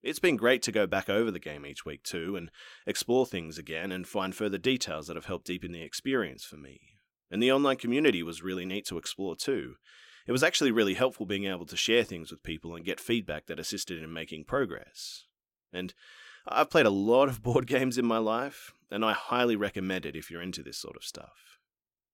It's been great to go back over the game each week too, and explore things again and find further details that have helped deepen the experience for me. And the online community was really neat to explore too. It was actually really helpful being able to share things with people and get feedback that assisted in making progress. And I've played a lot of board games in my life, and I highly recommend it if you're into this sort of stuff.